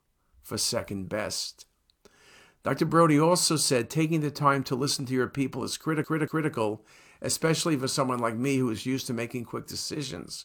for second best. Dr. Brody also said, taking the time to listen to your people is critical, especially for someone like me who is used to making quick decisions.